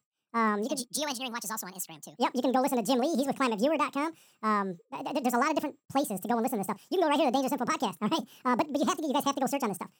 Um you can G- Geoengineering Watch is also on Instagram too. Yep. You can go listen to Jim Lee. He's with climateviewer.com. Um th- th- there's a lot of different places to go and listen to this stuff. You can go right here to the dangerous info podcast. All right. Uh but but you have to get you guys have to go search on this stuff.